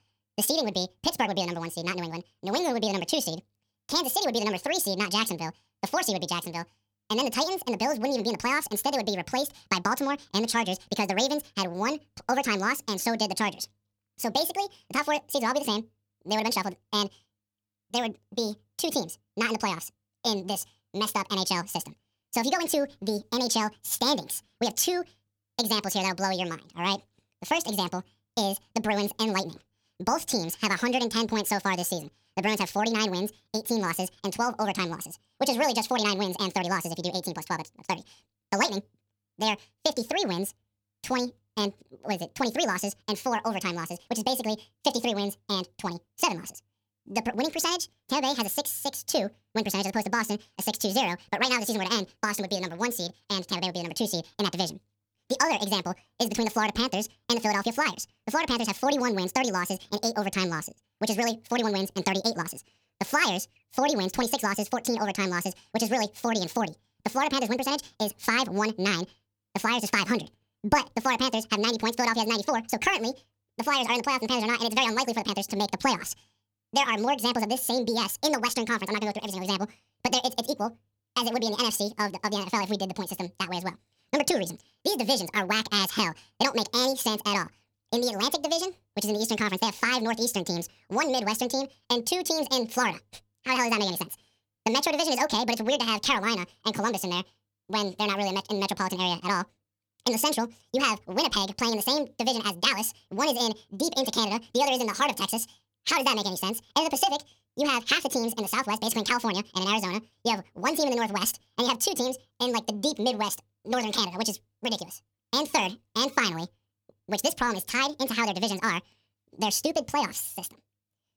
the seeding would be Pittsburgh would be the number one seed, not New England. New England would be the number two seed. Kansas City would be the number three seed, not Jacksonville. The four seed would be Jacksonville. And then the Titans and the Bills wouldn't even be in the playoffs. Instead, they would be replaced by Baltimore and the Chargers because the Ravens had one p- overtime loss and so did the Chargers. So basically, the top four seeds would all be the same. They would have been shuffled and there would be two teams not in the playoffs in this messed up NHL system. So if you go into the NHL standings, we have two examples here that'll blow your mind, all right? The first example is the Bruins and Lightning. Both teams have 110 points so far this season. The Bruins have 49 wins, 18 losses, and 12 overtime losses, which is really just 49 wins and 30 losses if you do 18 plus 12, that's that's 30. The Lightning they are 53 wins, 20 and what is it? 23 losses and four overtime losses, which is basically 53 wins and 27 losses. The per- winning percentage Tampa Bay has a 6 6 win percentage as opposed to Boston, a 6 2 0. But right now, if the season were to end, Boston would be the number one seed and Tampa Bay would be the number two seed in that division. The other example. Is between the Florida Panthers and the Philadelphia Flyers. The Florida Panthers have 41 wins, 30 losses, and 8 overtime losses, which is really 41 wins and 38 losses. The Flyers, 40 wins, 26 losses, 14 overtime losses, which is really 40 and 40. The Florida Panthers win percentage is 519. The Flyers is 500. But the Florida Panthers have 90 points. Philadelphia has 94. So currently, the flyers are in the playoffs and the panthers are not and it's very unlikely for the panthers to make the playoffs there are more examples of this same bs in the western conference i'm not going to go through every single example but there it's it's equal as it would be in the nfc of the, of the nfl if we did the point system that way as well number two reason these divisions are whack as hell they don't make any sense at all in the atlantic division which is in the eastern conference they have five northeastern teams one Midwestern team and two teams in Florida. How the hell does that make any sense? The Metro Division is okay, but it's weird to have Carolina and Columbus in there when they're not really a met- in the metropolitan area at all. In the Central, you have Winnipeg playing in the same division as Dallas. One is in deep into Canada, the other is in the heart of Texas. How does that make any sense? And in the Pacific, you have half the teams in the Southwest, basically in California and in Arizona. You have one team in the Northwest, and you have two teams in like the deep Midwest, Northern Canada, which is ridiculous. And third, and finally, which this problem is tied into how their divisions are, their stupid playoff system.